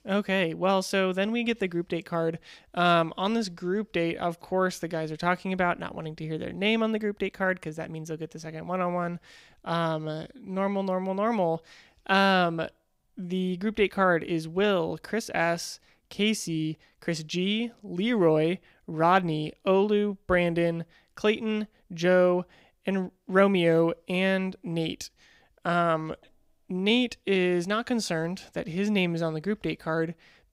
Okay. Well, so then we get the group date card. Um, on this group date, of course, the guys are talking about not wanting to hear their name on the group date card because that means they'll get the second one-on-one. Um, normal, normal, normal. Um, the group date card is Will, Chris S, Casey, Chris G, Leroy, Rodney, Olu, Brandon, Clayton, Joe. And Romeo and Nate. Um, Nate is not concerned that his name is on the group date card